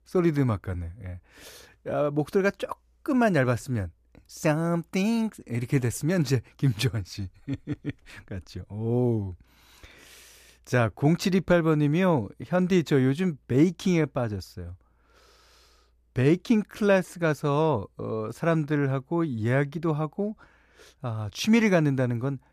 솔리드 음악 같네. 예. 아, 목소리가 조금만 얇았으면. s o m 이렇게 됐으면 이제 김종환씨 같죠. 오, 자0 7 2 8번이요 현디 저 요즘 베이킹에 빠졌어요. 베이킹 클래스 가서 어 사람들하고 이야기도 하고 아 취미를 갖는다는